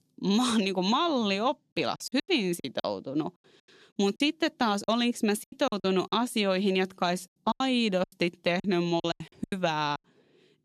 mä oon niinku mallioppilas, hyvin sitoutunut. Mut sitten taas, olinko mä sitoutunut asioihin, jotka olisi aidosti tehnyt mulle hyvää.